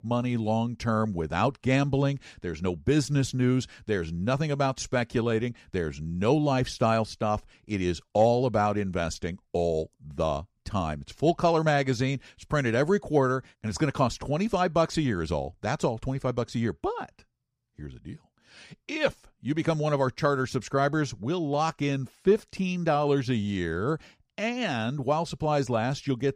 money long term without gambling. There's no business news, there's nothing about speculating, there's no lifestyle stuff. It is all about investing all the time it's full color magazine it's printed every quarter and it's going to cost 25 bucks a year is all that's all 25 bucks a year but here's a deal if you become one of our charter subscribers we'll lock in $15 a year and while supplies last you'll get